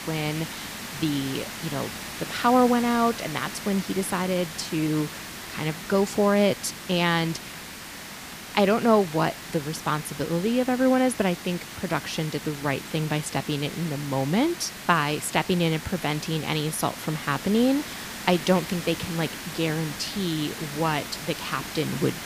when the, you know, the power went out, and that's when he decided to kind of go for it. And I don't know what the responsibility of everyone is, but I think production did the right thing by stepping in in the moment, by stepping in and preventing any assault from happening. I don't think they can like guarantee what the captain would